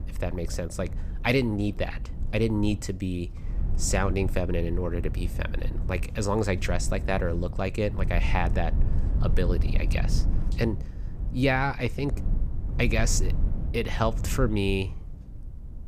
if that makes sense. Like I didn't need that. I didn't need to be sounding feminine in order to be feminine. Like as long as I dressed like that or looked like it, like I had that ability, I guess. And yeah, I think, I guess it, it helped for me